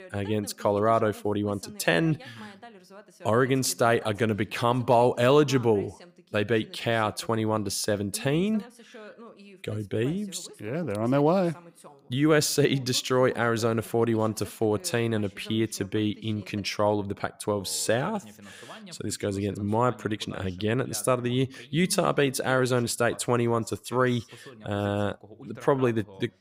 against Colorado 41 to 10. Oregon State are going to become bowl eligible. They beat Cow 21 to 17. Go beeves Yeah, they're on their way. USC destroy Arizona forty-one to fourteen and appear to be in control of the Pac-12 South. So this goes against my prediction again at the start of the year. Utah beats Arizona State twenty-one to three. Uh, the, probably the, the